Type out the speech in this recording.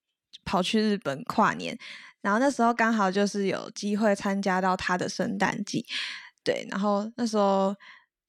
跑去日本跨年，然后那时候刚好就是有机会参加到他的圣诞季，对，然后那时候